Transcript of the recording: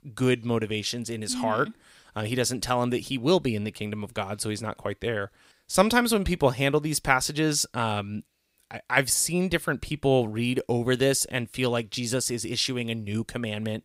good motivations in his mm-hmm. heart. Uh, he doesn't tell him that he will be in the kingdom of god so he's not quite there sometimes when people handle these passages um, I- i've seen different people read over this and feel like jesus is issuing a new commandment